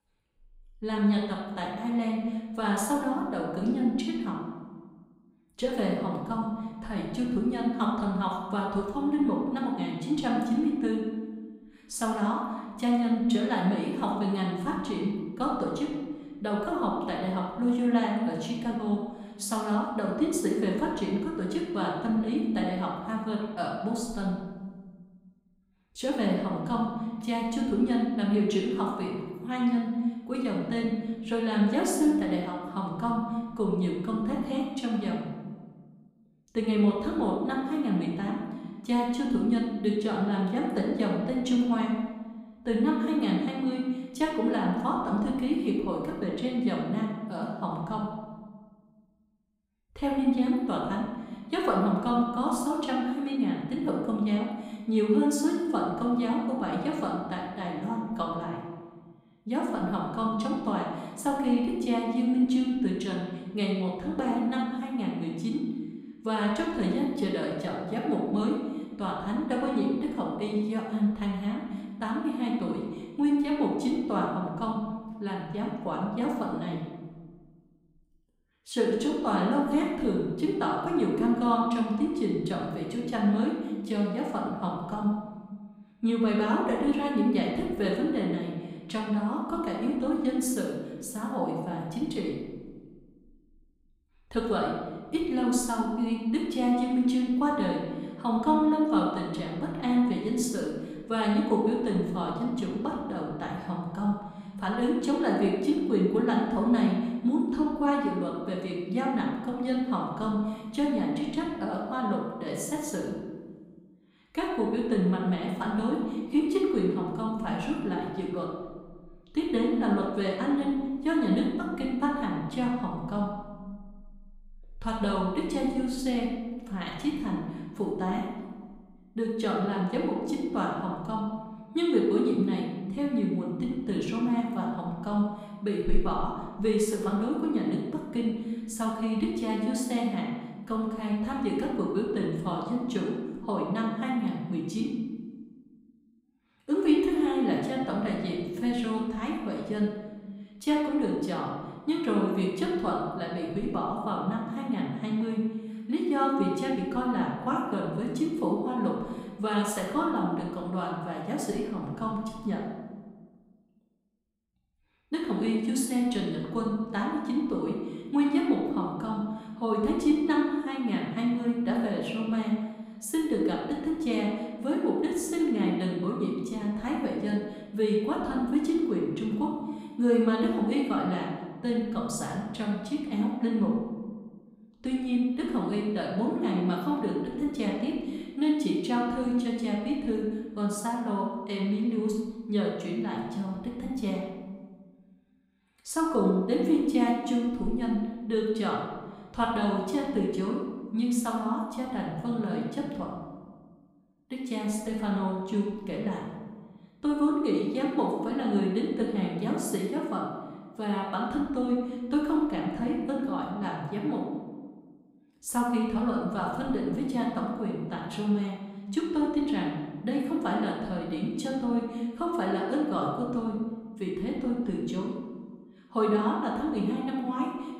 Làm nhà tập tại Ireland và sau đó đậu cử nhân triết học. Trở về Hồng Kông, thầy Chu thủ nhân học thần học và thủ phong linh mục năm 1994. Sau đó, cha nhân trở lại Mỹ học về ngành phát triển có tổ chức, đậu cao học tại Đại học Loyola ở Chicago. Sau đó, đậu tiến sĩ về phát triển có tổ chức và tâm lý tại Đại học Harvard ở Boston trở về Hồng Kông, cha Chu Thủ Nhân làm hiệu trưởng học viện Hoa Nhân của dòng tên, rồi làm giáo sư tại Đại học Hồng Kông cùng nhiều công tác khác trong dòng. Từ ngày 1 tháng 1 năm 2018, cha Chu Thủ Nhân được chọn làm giám tỉnh dòng tên Trung Hoa. Từ năm 2020, cha cũng làm phó tổng thư ký Hiệp hội cấp bề trên dòng Nam ở Hồng Kông. Theo Ninh giám tòa thánh, giáo phận Hồng Kông có 620.000 tín hữu công giáo, nhiều hơn số giáo phận công giáo của bảy giáo phận tại Đài Loan cộng lại. Giáo phận Hồng Kông chống tòa sau khi Đức cha Dương Minh Trương từ trần ngày 1 tháng 3 năm 2019. Và trong thời gian chờ đợi chọn giám mục mới, tòa thánh đã bổ nhiệm Đức Hồng Y do An Thăng Hán, 82 tuổi, nguyên giám mục chính tòa Hồng Kông, làm giám quản giáo phận này sự chống tòa lâu khác thường chứng tỏ có nhiều cam go trong tiến trình chọn vị chú tranh mới cho giáo phận Hồng Kông. Nhiều bài báo đã đưa ra những giải thích về vấn đề này, trong đó có cả yếu tố dân sự, xã hội và chính trị. Thực vậy, ít lâu sau khi đức cha Dương Minh Chương qua đời, Hồng Kông lâm vào tình trạng bất an về dân sự và những cuộc biểu tình phò dân chủ bắt đầu tại Hồng Kông, phản ứng chống lại việc chính quyền của lãnh thổ này muốn thông qua dự luật về việc giao nạp công dân Hồng Kông cho nhà chức trách ở Hoa Lục để xét xử. Các cuộc biểu tình mạnh mẽ phản đối khiến chính quyền Hồng Kông phải rút lại dự luật. Tiếp đến là luật về an ninh do nhà nước Bắc Kinh ban hành cho Hồng Kông. Thoạt đầu, Đức cha Du Xe Phạ Chí Thành, phụ tá, được chọn làm giám mục chính tòa Hồng Kông. Nhưng việc bổ nhiệm này, theo nhiều nguồn tin từ Roma và Hồng Kông, bị hủy bỏ vì sự phản đối của nhà nước Bắc Kinh sau khi Đức cha Du Hạ công khai tham dự các cuộc biểu tình phò dân chủ hồi năm 2019. Ứng viên thứ hai là cha tổng đại diện Phaero Thái Huệ Dân, Cha cũng được chọn, nhưng rồi việc chấp thuận lại bị hủy bỏ vào năm 2020, lý do vì cha bị coi là quá gần với chính phủ Hoa Lục và sẽ khó lòng được Cộng đoàn và giáo sĩ Hồng Kông chấp nhận. Nước Hồng Y Du Xe Trần Nhật Quân, 89 tuổi, nguyên giám mục Hồng Kông, hồi tháng 9 năm 2020 đã về Roma xin được gặp Đức Thánh Cha với mục đích xin Ngài đừng bổ nhiệm cha Thái Huệ Dân vì quá thân với chính quyền Trung Quốc, người mà Đức Hồng Y gọi là tên Cộng sản trong chiếc áo linh mục. Tuy nhiên, Đức Hồng Y đợi 4 ngày mà không được Đức Thánh Cha tiếp, nên chỉ trao thư cho cha bí thư Gonzalo Emilius nhờ chuyển lại cho Đức Thánh Cha. Sau cùng, đến phiên cha Chu Thủ Nhân được chọn. Thoạt đầu, cha từ chối, nhưng sau đó cha đành phân lời chấp thuận. Đức cha Stefano Chu kể lại, Tôi vốn nghĩ giám mục phải là người đến từ hàng giáo sĩ giáo phận và bản thân tôi, tôi không cảm thấy ơn gọi làm giám mục. Sau khi thảo luận và phân định với cha tổng quyền tại Rome, chúng tôi tin rằng đây không phải là thời điểm cho tôi, không phải là ơn gọi của tôi, vì thế tôi từ chối. Hồi đó là tháng 12 năm ngoái,